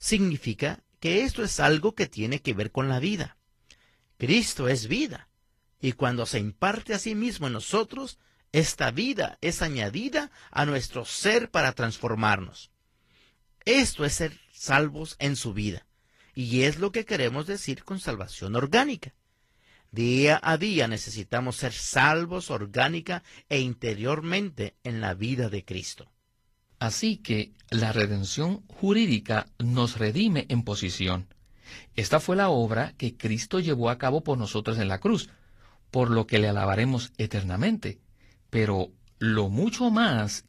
significa que esto es algo que tiene que ver con la vida. Cristo es vida y cuando se imparte a sí mismo en nosotros, esta vida es añadida a nuestro ser para transformarnos. Esto es ser salvos en su vida y es lo que queremos decir con salvación orgánica. Día a día necesitamos ser salvos orgánica e interiormente en la vida de Cristo. Así que la redención jurídica nos redime en posición. Esta fue la obra que Cristo llevó a cabo por nosotros en la cruz, por lo que le alabaremos eternamente. Pero lo mucho más